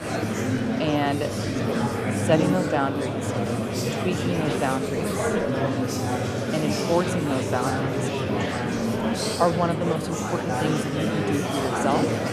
And setting those boundaries tweaking those boundaries and enforcing those boundaries are one of the most important things that you can do for yourself